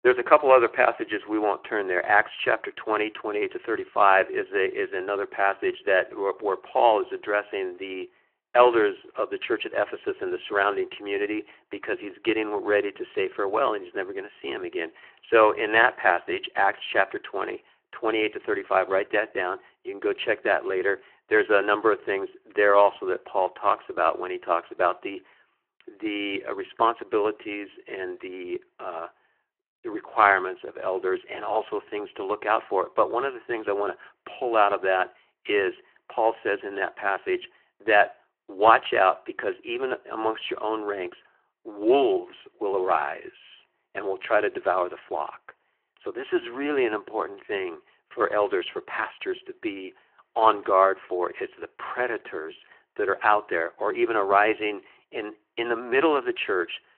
there's a couple other passages we won't turn there acts chapter 20 28 to 35 is a, is another passage that where paul is addressing the elders of the church at ephesus and the surrounding community because he's getting ready to say farewell and he's never going to see them again so in that passage acts chapter 20 28 to 35 write that down you can go check that later there's a number of things there also that Paul talks about when he talks about the, the responsibilities and the, uh, the requirements of elders and also things to look out for. But one of the things I want to pull out of that is Paul says in that passage that watch out because even amongst your own ranks, wolves will arise and will try to devour the flock. So this is really an important thing for elders, for pastors to be on guard for it's the predators that are out there or even arising in, in the middle of the church